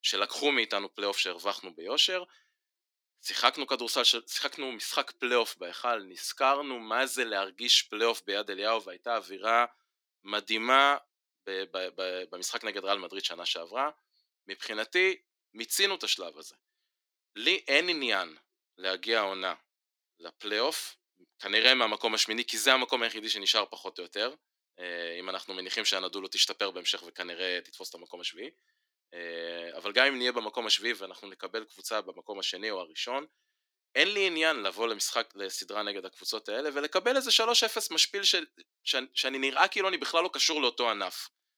שלקחו מאיתנו פלייאוף שהרווחנו ביושר. שיחקנו כדורסל, שיחקנו משחק פלייאוף בהיכל, נזכרנו מה זה להרגיש פלייאוף ביד אליהו, והייתה אווירה מדהימה ב- ב- ב- ב- במשחק נגד ראל מדריד שנה שעברה. מבחינתי, מיצינו את השלב הזה. לי אין עניין להגיע העונה לפלייאוף, כנראה מהמקום השמיני, כי זה המקום היחידי שנשאר פחות או יותר, אם אנחנו מניחים שהנדולו תשתפר בהמשך וכנראה תתפוס את המקום השביעי, אבל גם אם נהיה במקום השביעי ואנחנו נקבל קבוצה במקום השני או הראשון, אין לי עניין לבוא למשחק, לסדרה נגד הקבוצות האלה ולקבל איזה 3-0 משפיל ש... שאני נראה כאילו אני בכלל לא קשור לאותו לא ענף.